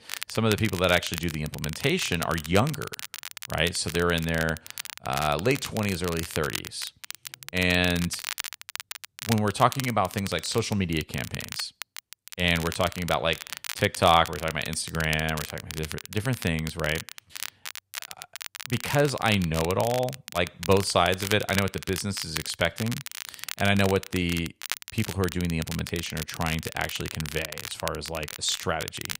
some of the people that actually do the implementation are younger right so they're in their uh, late 20s, early 30s. And when we're talking about things like social media campaigns and we're talking about like TikTok, we're talking about Instagram, we're talking about different, different things, right? Uh, because I know it all, like both sides of it, I know what the business is expecting and I know what the people who are doing the implementation are trying to actually convey as far as like a strategy.